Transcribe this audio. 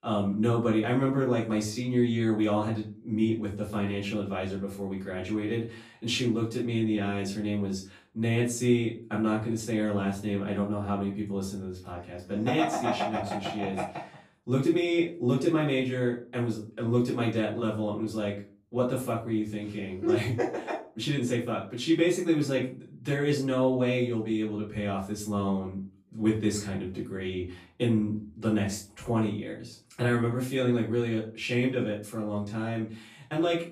um, nobody i remember like my senior year we all had to meet with the financial advisor before we graduated and she looked at me in the eyes her name was nancy i'm not going to say her last name i don't know how many people listen to this podcast but nancy she knows who she is looked at me looked at my major and was and looked at my debt level and was like what the fuck were you thinking? Like, she didn't say fuck, but she basically was like, there is no way you'll be able to pay off this loan with this kind of degree in the next 20 years. And I remember feeling like really ashamed of it for a long time. And like,